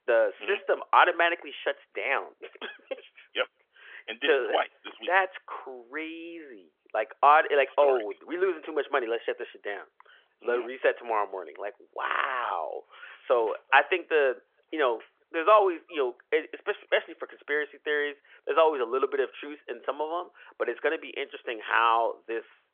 the mm-hmm. system automatically shuts down. yep. And did it twice this week? That's crazy. Like odd, like, oh, we're losing too much money, let's shut this shit down. Mm-hmm. Let's reset tomorrow morning. Like, wow. So I think the you know there's always you know especially for conspiracy theories there's always a little bit of truth in some of them but it's going to be interesting how this